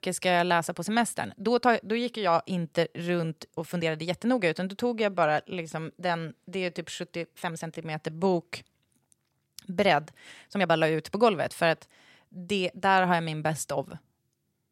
ska jag läsa på semestern. Då, ta, då gick ju jag inte runt och funderade jättenoga. Utan då tog jag bara liksom den... Det är typ 75 centimeter bokbredd som jag bara la ut på golvet. För att, det, där har jag min best of.